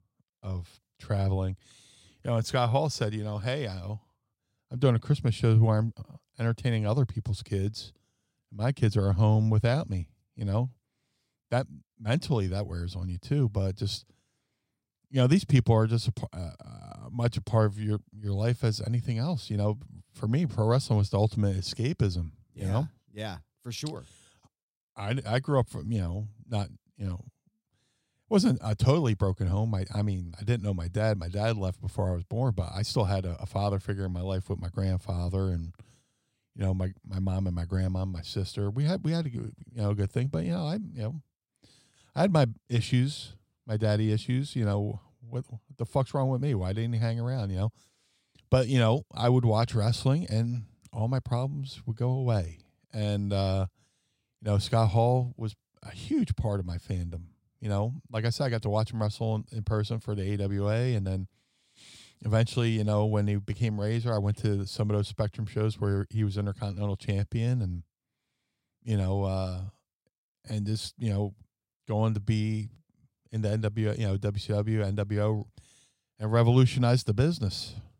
of traveling. You know, and Scott Hall said, "You know, hey, Al, I'm i doing a Christmas show where I'm entertaining other people's kids. My kids are at home without me. You know, that mentally that wears on you too, but just." You know, these people are just as uh, much a part of your, your life as anything else. You know, for me, pro wrestling was the ultimate escapism. Yeah, you know? Yeah, for sure. I, I grew up from, you know, not, you know, it wasn't a totally broken home. I I mean, I didn't know my dad. My dad left before I was born, but I still had a, a father figure in my life with my grandfather and, you know, my my mom and my grandma, and my sister. We had we had a good, you know, good thing, but, you know, I, you know, I had my issues, my daddy issues, you know what the fuck's wrong with me why didn't he hang around you know but you know i would watch wrestling and all my problems would go away and uh you know scott hall was a huge part of my fandom you know like i said i got to watch him wrestle in, in person for the awa and then eventually you know when he became razor i went to some of those spectrum shows where he was intercontinental champion and you know uh and just you know going to be in the nw you know wcw nwo and revolutionized the business